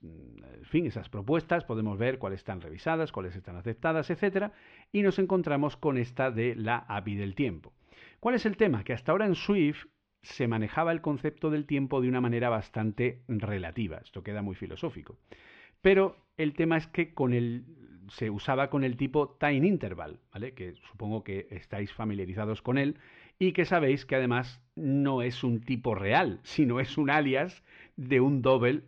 en fin, esas propuestas, podemos ver cuáles están revisadas, cuáles están aceptadas, etc. Y nos encontramos con esta de la API del tiempo. ¿Cuál es el tema? Que hasta ahora en Swift se manejaba el concepto del tiempo de una manera bastante relativa. Esto queda muy filosófico. Pero el tema es que con el, se usaba con el tipo Time Interval, ¿vale? Que supongo que estáis familiarizados con él, y que sabéis que además no es un tipo real, sino es un alias de un doble